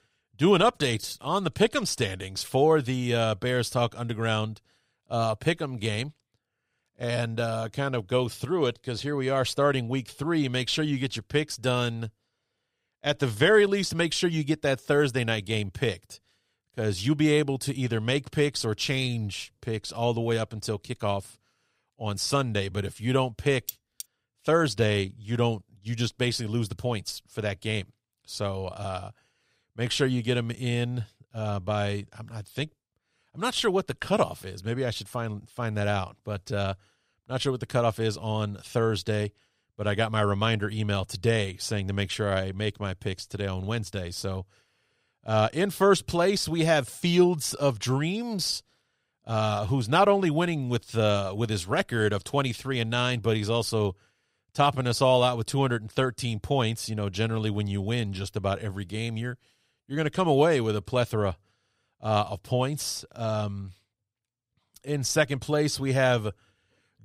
do an update on the pick'em standings for the uh, bear's talk underground uh, pick'em game and uh, kind of go through it because here we are starting week three make sure you get your picks done at the very least, make sure you get that Thursday night game picked, because you'll be able to either make picks or change picks all the way up until kickoff on Sunday. But if you don't pick Thursday, you don't—you just basically lose the points for that game. So uh, make sure you get them in uh, by—I'm think—I'm not sure what the cutoff is. Maybe I should find find that out. But I'm uh, not sure what the cutoff is on Thursday. But I got my reminder email today saying to make sure I make my picks today on Wednesday. So, uh, in first place, we have Fields of Dreams, uh, who's not only winning with uh, with his record of twenty three and nine, but he's also topping us all out with two hundred and thirteen points. You know, generally when you win just about every game, you're you're going to come away with a plethora uh, of points. Um, in second place, we have.